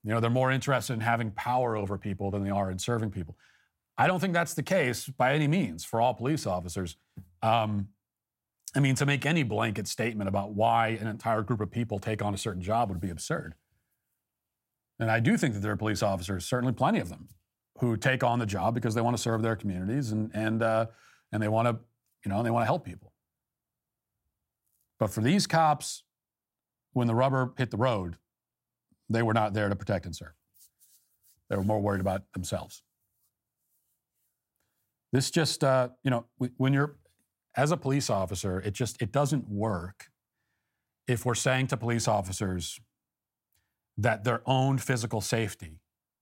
You know, they're more interested in having power over people than they are in serving people. I don't think that's the case by any means for all police officers. Um, I mean, to make any blanket statement about why an entire group of people take on a certain job would be absurd. And I do think that there are police officers, certainly plenty of them, who take on the job because they want to serve their communities and and. Uh, and they want to, you know, they want to help people. But for these cops, when the rubber hit the road, they were not there to protect and serve. They were more worried about themselves. This just, uh, you know, when you're as a police officer, it just it doesn't work if we're saying to police officers that their own physical safety